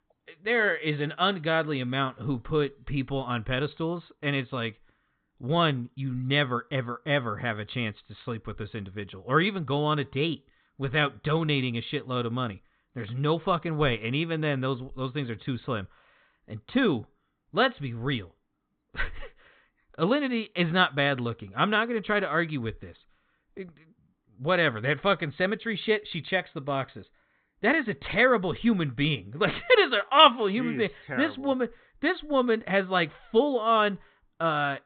there is an ungodly amount who put people on pedestals, and it's like. One, you never, ever, ever have a chance to sleep with this individual, or even go on a date without donating a shitload of money. There's no fucking way. And even then, those those things are too slim. And two, let's be real, Alinity is not bad looking. I'm not gonna try to argue with this. Whatever that fucking cemetery shit, she checks the boxes. That is a terrible human being. Like it is an awful human she being. This woman, this woman has like full on, uh.